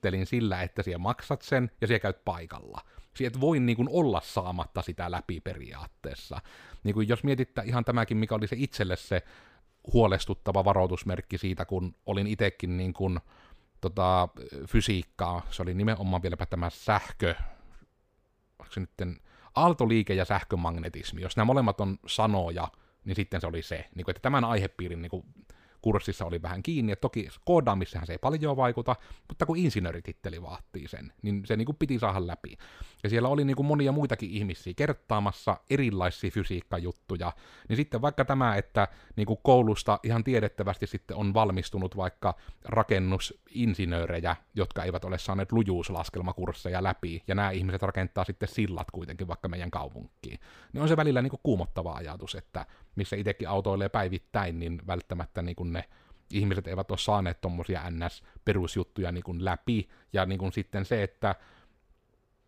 sillä, että siellä maksat sen ja siellä käyt paikalla. Siet voi niin kun olla saamatta sitä läpi periaatteessa. Niin kun jos mietitään ihan tämäkin, mikä oli se itselle se huolestuttava varoitusmerkki siitä, kun olin itsekin niin tota, fysiikkaa, se oli nimenomaan vieläpä tämä sähkö... Onko se nyt en liike ja sähkömagnetismi, jos nämä molemmat on sanoja, niin sitten se oli se, että tämän aihepiirin kurssissa oli vähän kiinni, ja toki koodaamissahan se ei paljon vaikuta, mutta kun insinöörititteli vaatii sen, niin se niin kuin piti saada läpi. Ja siellä oli niin kuin monia muitakin ihmisiä kertaamassa erilaisia fysiikkajuttuja, niin sitten vaikka tämä, että niin kuin koulusta ihan tiedettävästi sitten on valmistunut vaikka rakennusinsinöörejä, jotka eivät ole saaneet lujuuslaskelmakursseja läpi, ja nämä ihmiset rakentaa sitten sillat kuitenkin vaikka meidän kaupunkiin, niin on se välillä niin kuin kuumottava ajatus, että missä itsekin autoilee päivittäin, niin välttämättä niin kuin ne ihmiset eivät ole saaneet tuommoisia NS-perusjuttuja niin kuin läpi, ja niin kuin sitten se, että